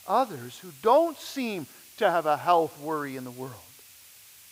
others who don't seem to have a health worry in the world.